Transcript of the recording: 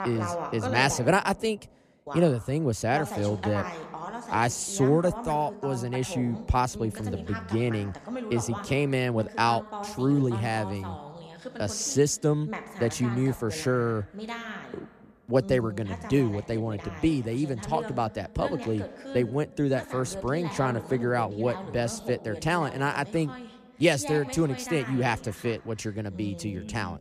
is is massive and I, I think you know the thing with satterfield that i sort of thought was an issue possibly from the beginning is he came in without truly having a system that you knew for sure what they were gonna do, what they wanted to be. They even talked about that publicly. They went through that first spring trying to figure out what best fit their talent. And I, I think, yes, there to an extent, you have to fit what you're gonna be to your mm-hmm.